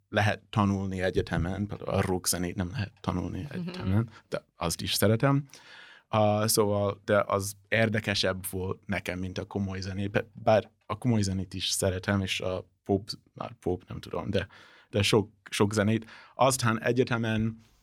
lehet tanulni egyetemen, a rock zenét nem lehet tanulni mm-hmm. egyetemen, de azt is szeretem. Uh, szóval, de az érdekesebb volt nekem, mint a komoly zené. Bár a komoly zenét is szeretem, és a pop, már pop nem tudom, de, de sok, sok zenét. Aztán egyetemen